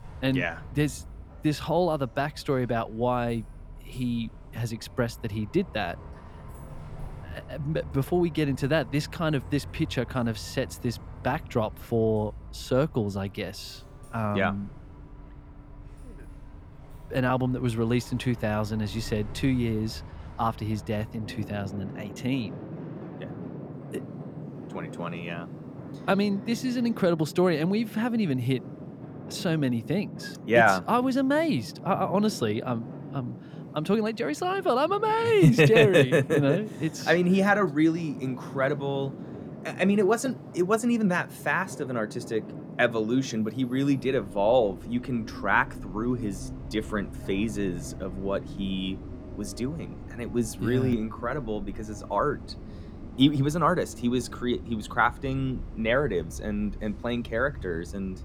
and yeah. there's this whole other backstory about why he has expressed that he did that. Uh, but before we get into that, this kind of, this picture kind of sets this backdrop for Circles, I guess. Um, yeah. An album that was released in two thousand, as you said, two years after his death in two thousand and eighteen. Yeah, twenty twenty. Yeah, I mean, this is an incredible story, and we haven't even hit so many things. Yeah, it's, I was amazed. I, I, honestly, I'm, I'm, I'm talking like Jerry Seinfeld. I'm amazed, Jerry. you know, it's. I mean, he had a really incredible. I mean, it wasn't. It wasn't even that fast of an artistic evolution, but he really did evolve. You can track through his. Different phases of what he was doing, and it was really yeah. incredible because his art—he he was an artist. He was create, he was crafting narratives and and playing characters. And